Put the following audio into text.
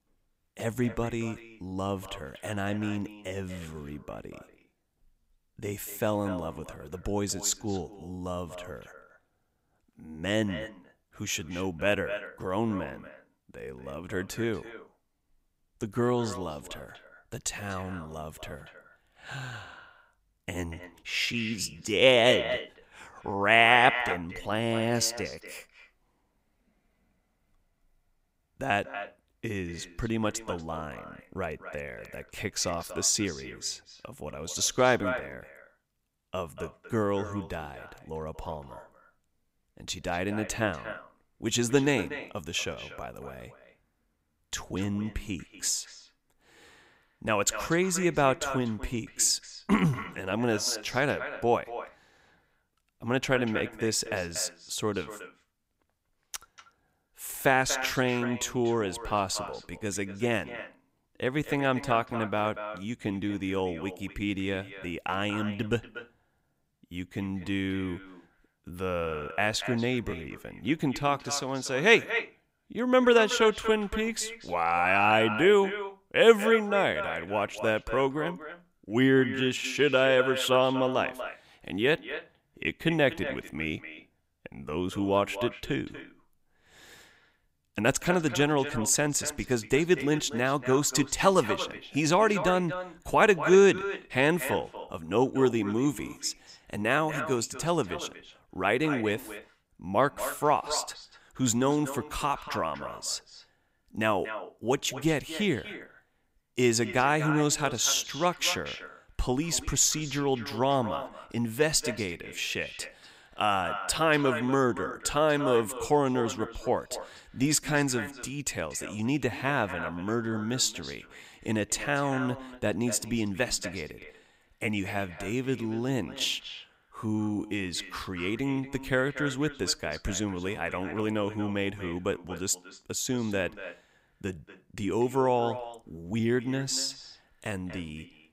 everybody Loved her, and I mean everybody. They fell in love with her. The boys at school loved her. Men who should know better, grown men, they loved her too. The girls loved her. The town loved her. And she's dead, wrapped in plastic. That is pretty much the line right there that kicks off the series of what I was describing there of the girl who died, Laura Palmer. And she died in a town, which is the name of the show, by the way Twin Peaks. Now, what's crazy about Twin Peaks, and I'm going to try to, boy, I'm going to try to make this as sort of fast train tour as possible because again, everything I'm talking about, you can do the old Wikipedia, the IMDb. You can do the ask your neighbor even. You can talk to someone and say, hey, you remember that show Twin Peaks? Why I do. Every night I'd watch that program. Weirdest shit I ever saw in my life. And yet it connected with me and those who watched it too. And that's kind of the general consensus because David Lynch now goes to television. He's already done quite a good handful of noteworthy movies. And now he goes to television, writing with Mark Frost, who's known for cop dramas. Now, what you get here is a guy who knows how to structure police procedural drama, investigative shit. Uh, time of murder time of coroner's report these kinds of details that you need to have in a murder mystery in a town that needs to be investigated and you have David Lynch who is creating the characters with this guy presumably I don't really know who made who but we'll just assume that the the overall weirdness and the